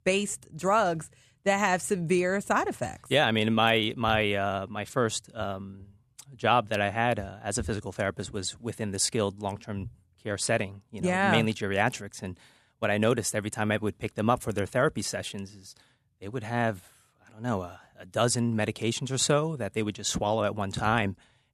based drugs that have severe side effects. Yeah, I mean, my my uh, my first. Um, Job that I had uh, as a physical therapist was within the skilled long-term care setting, you know, yeah. mainly geriatrics. And what I noticed every time I would pick them up for their therapy sessions is they would have, I don't know, a, a dozen medications or so that they would just swallow at one time.